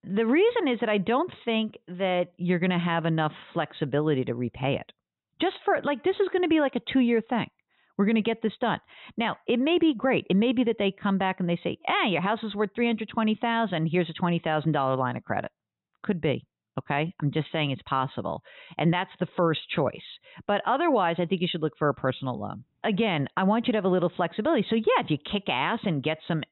The reason is that I don't think that you're going to have enough flexibility to repay it. Just for like this is going to be like a two-year thing. We're going to get this done. Now it may be great. It may be that they come back and they say, "Ah, eh, your house is worth three hundred twenty thousand. Here's a twenty thousand dollars line of credit. Could be." Okay. I'm just saying it's possible. And that's the first choice. But otherwise, I think you should look for a personal loan. Again, I want you to have a little flexibility. So, yeah, if you kick ass and get some